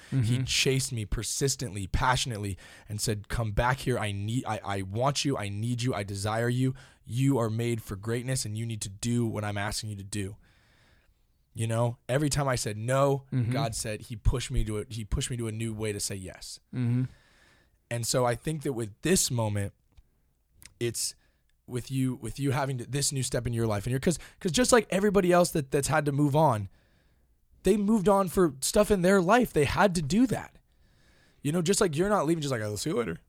mm-hmm. he chased me persistently passionately and said come back here I need I I want you I need you I desire you you are made for greatness and you need to do what I'm asking you to do you know every time I said no mm-hmm. God said he pushed me to a, he pushed me to a new way to say yes mm-hmm. and so I think that with this moment it's with you, with you having to, this new step in your life and you cause, cause just like everybody else that that's had to move on, they moved on for stuff in their life. They had to do that. You know, just like you're not leaving. Just like, I'll see you later.